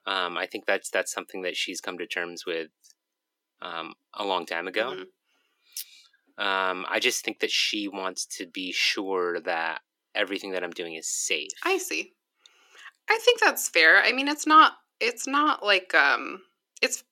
I think that's that's something that she's come to terms with um a long time ago mm-hmm. um i just think that she wants to be sure that everything that i'm doing is safe i see i think that's fair i mean it's not it's not like um it's